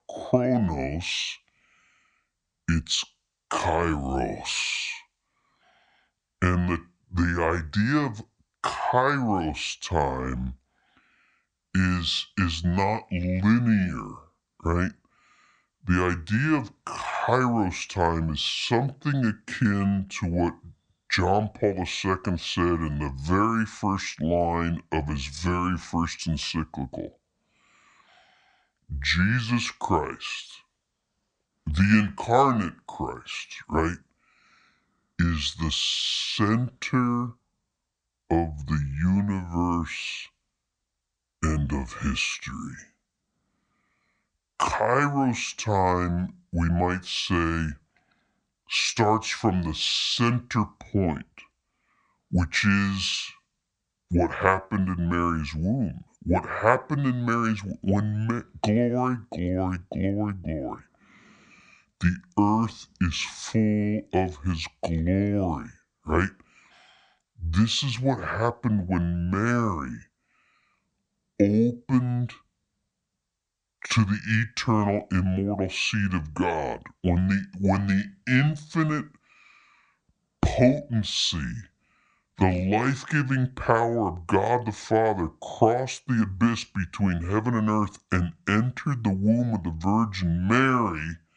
chronos, it's kairos. And the, the idea of kairos time is, is not linear, right? The idea of kairos time is something akin to what John Paul II said in the very first line of his very first encyclical Jesus Christ the incarnate christ right is the center of the universe and of history cairo's time we might say starts from the center point which is what happened in mary's womb what happened in mary's when Ma- glory glory glory glory the earth is full of his glory right this is what happened when mary opened to the eternal immortal seed of God when the when the infinite potency the life-giving power of God the Father crossed the abyss between heaven and earth and entered the womb of the virgin Mary